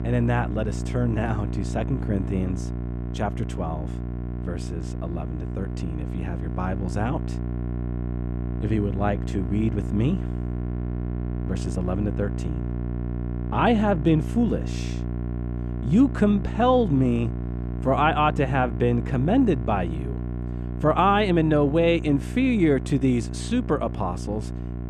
And in that let us turn now to Second Corinthians chapter twelve verses eleven to thirteen. If you have your Bibles out, if you would like to read with me verses eleven to thirteen, I have been foolish. You compelled me, for I ought to have been commended by you, for I am in no way inferior to these super apostles,